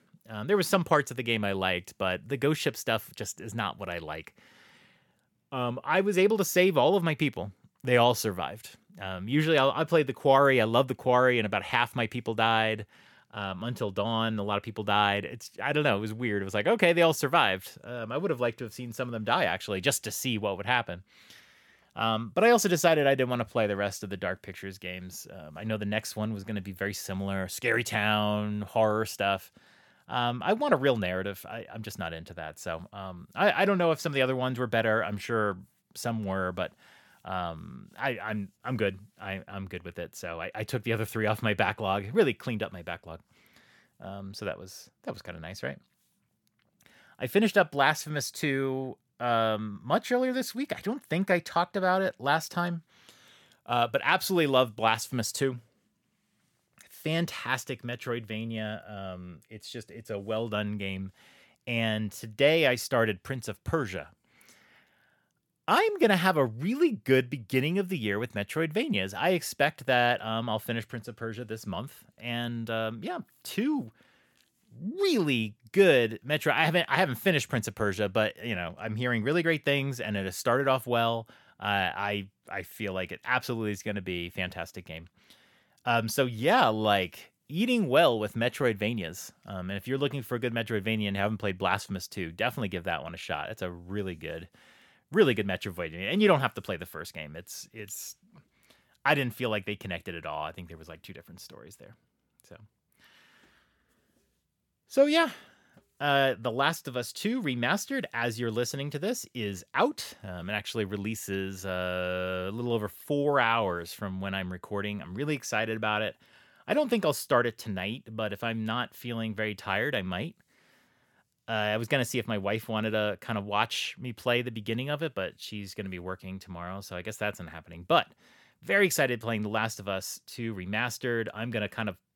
um, there were some parts of the game I liked, but the ghost ship stuff just is not what I like. Um, I was able to save all of my people. They all survived. Um, usually I, I played the quarry, I love the quarry and about half my people died. Um, until dawn, a lot of people died. It's I don't know, it was weird. it was like okay, they all survived. Um, I would have liked to have seen some of them die actually, just to see what would happen. Um, but I also decided I didn't want to play the rest of the dark pictures games. Um, I know the next one was gonna be very similar scary town horror stuff um, I want a real narrative I, I'm just not into that so um, I, I don't know if some of the other ones were better I'm sure some were but um, i i'm I'm good I, I'm good with it so I, I took the other three off my backlog really cleaned up my backlog um, so that was that was kind of nice right I finished up blasphemous 2. Um much earlier this week. I don't think I talked about it last time. Uh, but absolutely love Blasphemous 2. Fantastic Metroidvania. Um, it's just it's a well-done game. And today I started Prince of Persia. I'm gonna have a really good beginning of the year with Metroidvanias. I expect that um I'll finish Prince of Persia this month. And um, yeah, two. Really good Metro. I haven't I haven't finished Prince of Persia, but you know I'm hearing really great things, and it has started off well. Uh, I I feel like it absolutely is going to be a fantastic game. Um, so yeah, like eating well with Metroidvania's. Um, and if you're looking for a good Metroidvania and haven't played Blasphemous 2 definitely give that one a shot. It's a really good, really good Metroidvania, and you don't have to play the first game. It's it's. I didn't feel like they connected at all. I think there was like two different stories there, so. So, yeah, uh, The Last of Us 2 Remastered, as you're listening to this, is out. Um, it actually releases uh, a little over four hours from when I'm recording. I'm really excited about it. I don't think I'll start it tonight, but if I'm not feeling very tired, I might. Uh, I was going to see if my wife wanted to kind of watch me play the beginning of it, but she's going to be working tomorrow, so I guess that's not happening. But very excited playing the last of us two remastered i'm gonna kind of